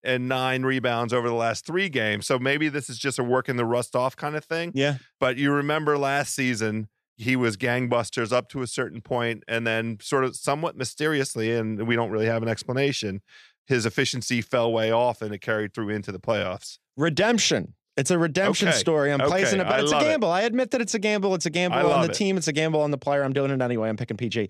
and nine rebounds over the last three games so maybe this is just a work in the rust off kind of thing yeah but you remember last season he was gangbusters up to a certain point and then sort of somewhat mysteriously and we don't really have an explanation his efficiency fell way off and it carried through into the playoffs redemption it's a redemption okay. story. I'm okay. placing it, but I it's a gamble. It. I admit that it's a gamble. It's a gamble on the it. team. It's a gamble on the player. I'm doing it anyway. I'm picking PG. Uh,